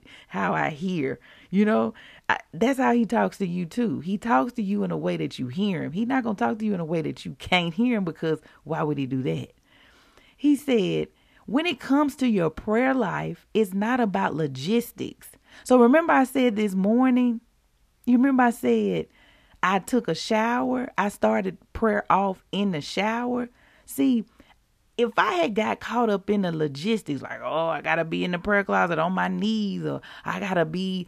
how I hear you know I, that's how he talks to you too. He talks to you in a way that you hear him. He's not going to talk to you in a way that you can't hear him because why would he do that? he said when it comes to your prayer life it's not about logistics so remember i said this morning you remember i said i took a shower i started prayer off in the shower see if i had got caught up in the logistics like oh i gotta be in the prayer closet on my knees or i gotta be